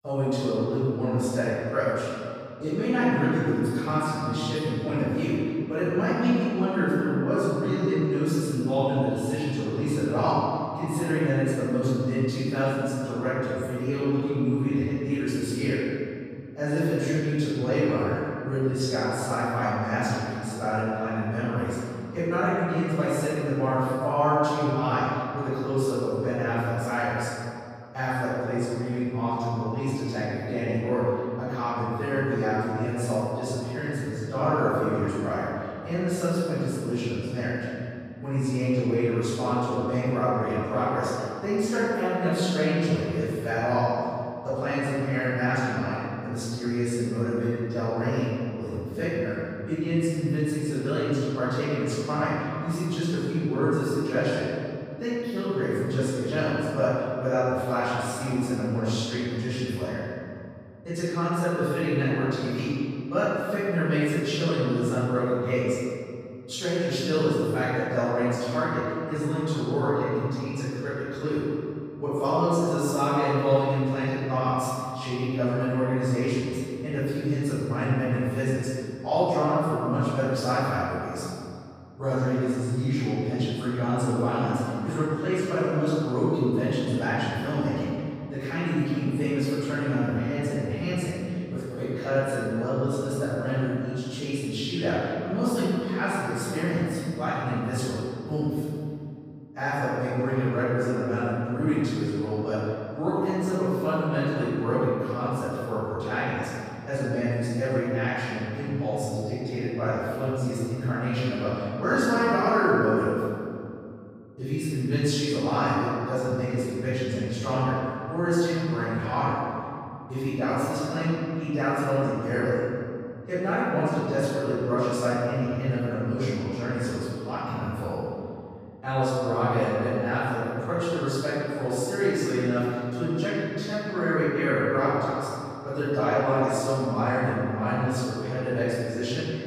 Owing to a lukewarm aesthetic approach. It may not grip you with its constantly shifting point of view, but it might make you wonder if there was real hypnosis involved in the decision to release it at all, considering that it's the most mid 2000s direct to video looking movie to hit theaters this year. As if in tribute to Blade Runner, Ridley Scott's sci fi masterpiece about implanted memories, Hypnotic begins by setting the bar far too high with a close up of Ben Affleck's Iris. Affleck plays grieving Austin police detective Danny Rourke, a cop in therapy after the unsolved disappearance of his daughter a few years prior and the subsequent dissolution of his marriage. When he's yanked away to respond to a bank robbery in progress, things start adding up strangely, if at all. The plan's apparent mastermind, the mysterious and motivated Del Rey, William Fickner, begins convincing civilians to partake in his crime using just a few words of suggestion think Kilgrave from Jessica Jones but without the flashy suits and a more street magician flair it's a concept befitting network tv but fickner makes it chilling with his unbroken gaze stranger still is the fact that Del Delrain's target is linked to Roric and contains a cryptic clue what follows is a saga involving implanted thoughts shady government organizations and a few hints of mind bending physics all drawn from much better sci-fi movies Rodriguez's usual penchant for gonzo violence is replaced by the most rote conventions of action filmmaking, the kind he became famous for turning on their heads and enhancing with quick cuts and bloodlessness that render each chase and shootout a mostly passive experience, lacking in visceral oomph. Affleck may bring a requisite amount of brooding to his role, but Rourke ends up a fundamentally broken concept for a protagonist, as a man whose every action and impulse is dictated by the flimsiest incarnation of a where's my daughter motive. If he's convinced she's alive, it doesn't make his convictions any stronger, or his temper any hotter. If he doubts this claim, he doubts it only barely. Hypnotic wants to desperately brush aside any hint of an emotional journey so its plot can unfold. Alice Braga and Ben Affleck approach their respective roles seriously enough to inject a temporary air of gravitas, but their dialogue is so mired in mindless, repetitive exposition